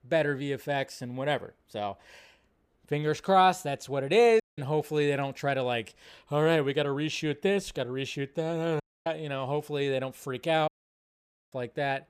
better vfx and whatever so fingers crossed that's what it is and hopefully they don't try to like all right we got to reshoot this got to reshoot that you know hopefully they don't freak out like that